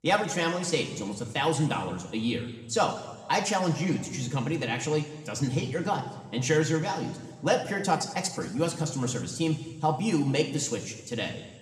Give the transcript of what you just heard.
The average family saves almost $1000 a year. So, I challenge you to choose a company that actually doesn't hate your guts and shares your values. Let Pure Talk's expert US customer service team help you make the switch today.